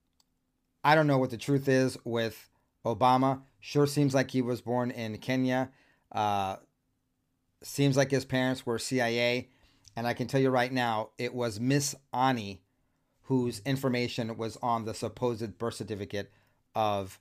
I don't know what the truth is with Obama. Sure seems like he was born in Kenya. Uh, seems like his parents were CIA. And I can tell you right now, it was Miss Ani whose information was on the supposed birth certificate of